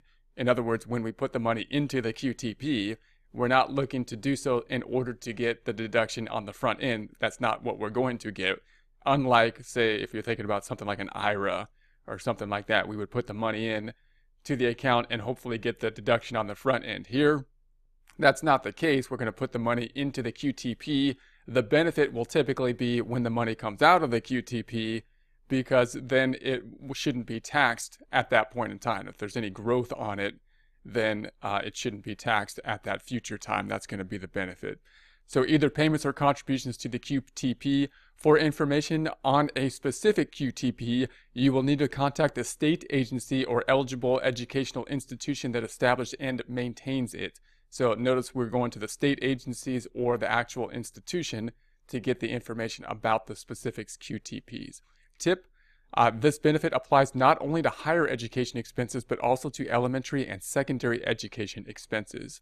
In other words, when we put the money into the QTP, we're not looking to do so in order to get the deduction on the front end. That's not what we're going to get. Unlike, say, if you're thinking about something like an IRA or something like that, we would put the money in to the account and hopefully get the deduction on the front end here. That's not the case. We're going to put the money into the QTP. The benefit will typically be when the money comes out of the QTP because then it shouldn't be taxed at that point in time. If there's any growth on it, then uh, it shouldn't be taxed at that future time. That's going to be the benefit. So, either payments or contributions to the QTP. For information on a specific QTP, you will need to contact a state agency or eligible educational institution that established and maintains it. So, notice we're going to the state agencies or the actual institution to get the information about the specifics QTPs. Tip uh, This benefit applies not only to higher education expenses, but also to elementary and secondary education expenses.